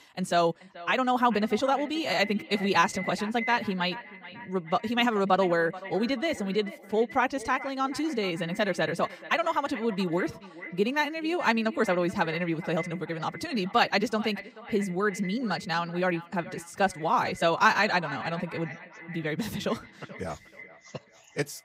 and so i don't know how beneficial that will be i think if we asked him questions like that he might he might have a rebuttal where, well, we did this and we did full practice tackling on Tuesdays and et cetera, et cetera. So I don't know how much of it would be worth getting that interview. I mean, of course, I would always have an interview with Clay Hilton if we're given the opportunity, but I just don't think his words mean much now, and we already have discussed why. So I, I, I don't know. I don't think it would be very beneficial. Yeah.